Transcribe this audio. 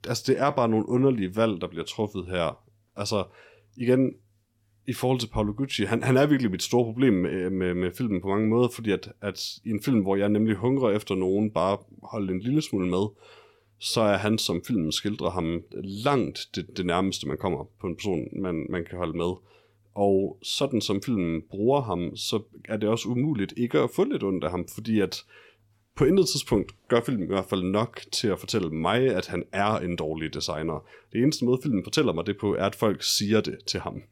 altså det er bare nogle underlige valg, der bliver truffet her. Altså, igen, i forhold til Paolo Gucci, han, han er virkelig mit store problem med, med, med filmen på mange måder, fordi at, at i en film, hvor jeg nemlig hungrer efter nogen bare holde en lille smule med, så er han som filmen skildrer ham langt det, det nærmeste, man kommer på en person, man, man kan holde med. Og sådan som filmen bruger ham, så er det også umuligt ikke at få lidt ondt af ham, fordi at på intet tidspunkt gør filmen i hvert fald nok til at fortælle mig, at han er en dårlig designer. Det eneste måde filmen fortæller mig det på, er at folk siger det til ham.